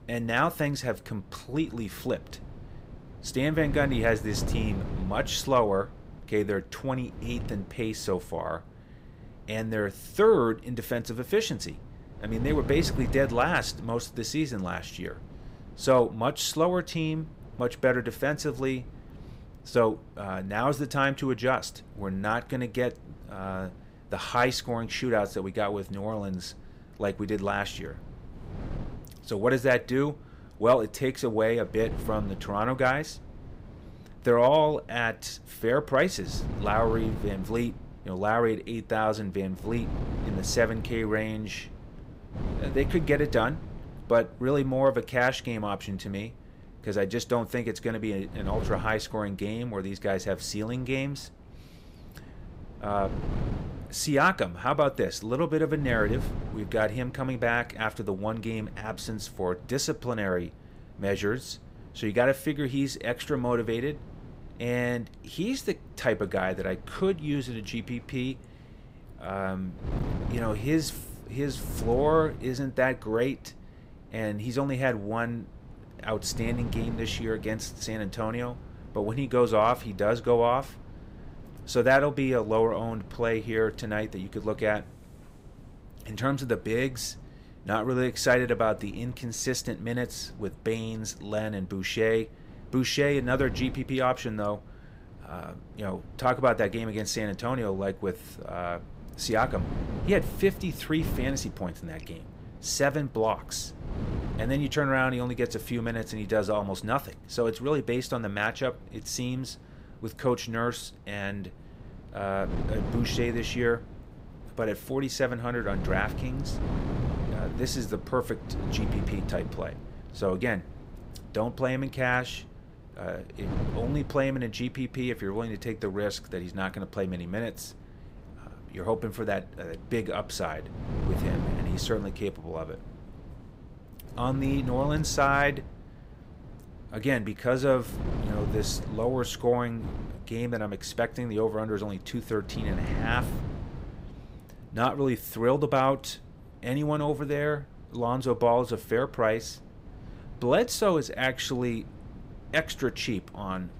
And now things have completely flipped. Stan Van Gundy has this team much slower. Okay, they're 28th in pace so far, and they're third in defensive efficiency. I mean, they were basically dead last most of the season last year. So much slower team, much better defensively. So uh, now is the time to adjust. We're not going to get uh, the high scoring shootouts that we got with New Orleans like we did last year. So what does that do? Well, it takes away a bit from the Toronto guys. They're all at fair prices. Lowry, Van Vliet, you know, Lowry at 8,000, Van Vliet in the 7K range. Uh, They could get it done, but really more of a cash game option to me because I just don't think it's going to be an ultra high scoring game where these guys have ceiling games. Uh, Siakam, how about this? A little bit of a narrative. We've got him coming back after the one game absence for disciplinary measures. So you got to figure he's extra motivated. And he's the type of guy that I could use at a GPP. Um, you know, his, his floor isn't that great, and he's only had one outstanding game this year against San Antonio, but when he goes off, he does go off. So that'll be a lower owned play here tonight that you could look at. In terms of the bigs, not really excited about the inconsistent minutes with Baines, Len, and Boucher. Boucher, another GPP option, though. Uh, you know, talk about that game against San Antonio. Like with uh, Siakam, he had 53 fantasy points in that game, seven blocks, and then you turn around, he only gets a few minutes and he does almost nothing. So it's really based on the matchup, it seems, with Coach Nurse and uh, Boucher this year. But at 4700 on DraftKings, uh, this is the perfect GPP type play. So again, don't play him in cash. Uh, it, only play him in a gpp if you're willing to take the risk that he's not going to play many minutes um, you're hoping for that uh, big upside with him and he's certainly capable of it on the new orleans side again because of you know this lower scoring game that i'm expecting the over under is only 213 and a half not really thrilled about anyone over there lonzo ball is a fair price bledsoe is actually Extra cheap on